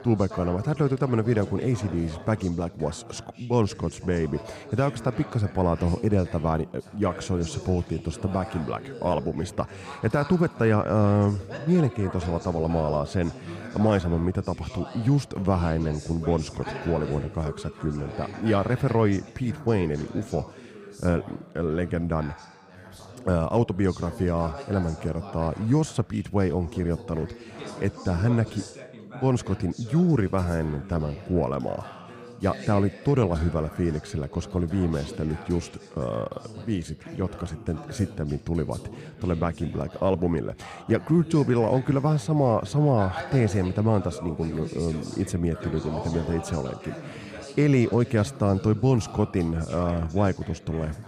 tube-kanava. Tätä löytyy tämmönen video, kun AC/DC Back in Black was Bon Scott's Baby. Ja tää oikeastaan pikkasen palaa tuohon edeltävään jaksoon, jossa puhuttiin tuosta Back in Black-albumista. Ja tää tubettaja ää, mielenkiintoisella tavalla maalaa sen maiseman, mitä tapahtui just vähän ennen, kun Bon Scott kuoli vuonna 80. Ja referoi Pete Wayne, eli ufo legendan autobiografiaa elämän jossa Pete Way on kirjoittanut, että hän näki Bonskotin juuri vähän ennen tämän kuolemaa. Ja tämä oli todella hyvällä fiiliksellä, koska oli viimeistellyt just ö, biisit, jotka sitten sittemmin tulivat tuolle Back in Black-albumille. Ja CrewTubella on kyllä vähän samaa, samaa teesiä, mitä mä oon tässä niin kun, ö, itse miettinyt ja mitä mieltä itse olenkin. Eli oikeastaan toi Bon Scottin ö, vaikutus tuolle